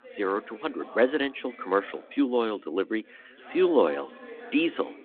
Residential, commercial fuel oil delivery. Fuel oil, diesel,